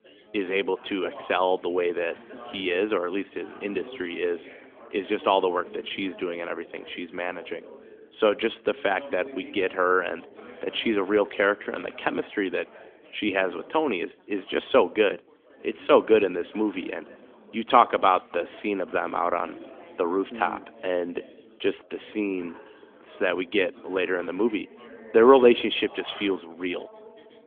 is able to excel the way that he is, or at least his industry is, is just all the work that she's doing and everything she's managing. So just the fact that we get her and that she's a real character and the chemistry that she has with Tony is is just so good. It's so good in this movie. And you talk about the scene of them out on the rooftop mm. and just the scene that we get later in the movie. Their relationship just feels real.